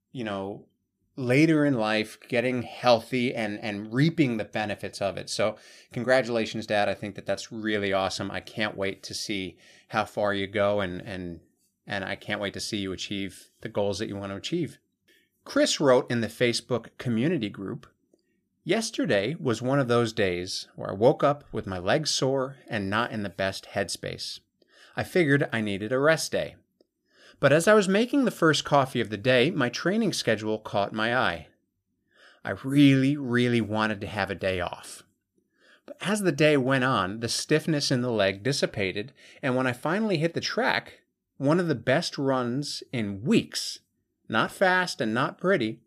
you know later in life getting healthy and, and reaping the benefits of it so congratulations dad i think that that's really awesome i can't wait to see how far you go and and and i can't wait to see you achieve the goals that you want to achieve chris wrote in the facebook community group Yesterday was one of those days where I woke up with my legs sore and not in the best headspace. I figured I needed a rest day. But as I was making the first coffee of the day, my training schedule caught my eye. I really, really wanted to have a day off. But as the day went on, the stiffness in the leg dissipated, and when I finally hit the track, one of the best runs in weeks, not fast and not pretty